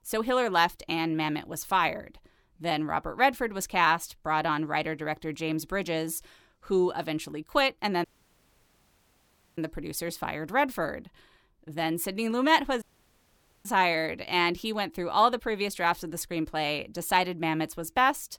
so Hiller left and Mammoth was fired. Then Robert Redford was cast, brought on writer-director James Bridges, who eventually quit, and then the producers fired Redford. Then Sidney Lumet was hired, and he went through all the previous drafts of the screenplay, decided Mammoth's was best,